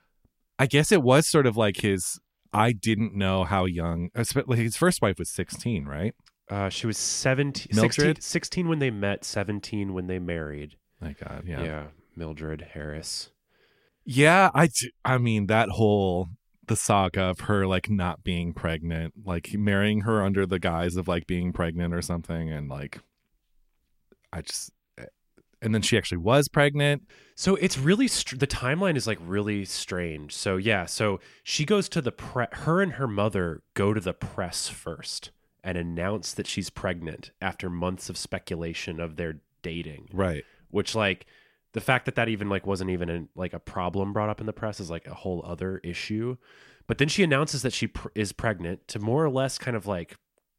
i guess it was sort of like his i didn't know how young especially his first wife was 16 right uh, she was 17, 16, 16 when they met. Seventeen when they married. My God, yeah, yeah, Mildred Harris. Yeah, I, I mean, that whole the saga of her like not being pregnant, like marrying her under the guise of like being pregnant or something, and like, I just, and then she actually was pregnant. So it's really str- the timeline is like really strange. So yeah, so she goes to the press. Her and her mother go to the press first. And announce that she's pregnant after months of speculation of their dating, right? Which, like, the fact that that even like wasn't even a, like a problem brought up in the press is like a whole other issue. But then she announces that she pr- is pregnant to more or less kind of like